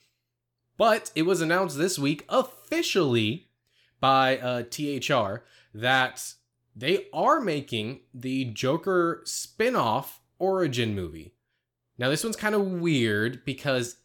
But it was announced this week officially by uh THR that they are making the Joker spin-off origin movie. Now this one's kind of weird because